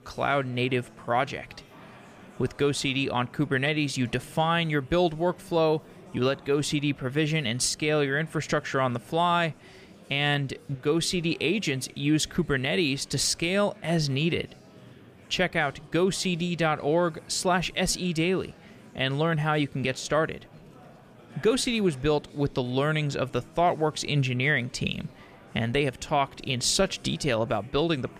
cloud native project. With GoCD on Kubernetes, you define your build workflow. You let GoCD provision and scale your infrastructure on the fly, and GoCD agents use Kubernetes to scale as needed. Check out gocd.org/se daily and learn how you can get started. GoCD was built with the learnings of the ThoughtWorks engineering team, and they have talked in such detail about building the